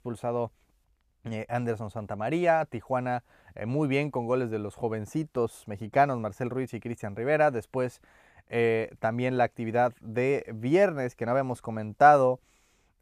Anderson Santamaría, Tijuana eh, muy bien con goles de los jovencitos mexicanos Marcel Ruiz y Cristian Rivera, después eh, también la actividad de viernes que no habíamos comentado,